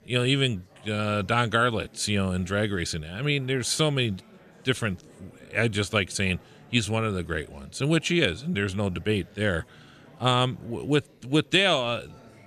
you know even uh, Don Garlits, you know, in drag racing. I mean there's so many different I just like saying he's one of the great ones, and which he is, and there's no debate there. Um w- with with Dale